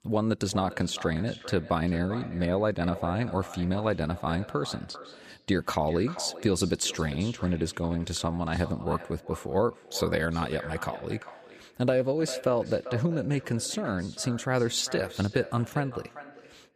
one that does not constrain it to binary, male identifying, or female identifying persons. Dear colleagues feels a bit strange when it is going to someone I haven't worked with before, so they are not yet my colleague. And I have always felt that to whom it may concern seems rather stiff and a bit unfriendly.